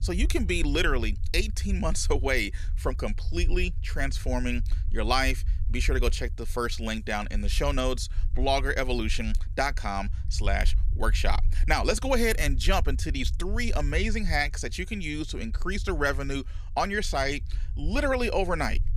so you can be literally 18 months away from completely transforming your life. Be sure to go check the first link down in the show notes blogger slash workshop. workshop. Workshop. Now, let's go ahead and jump into these three amazing hacks that you can use to increase the revenue on your site literally overnight.